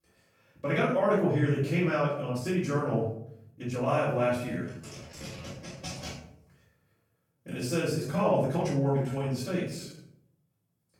But I got an article here that came out on City Journal, in July of last year. And it says it's called the culture war between the states.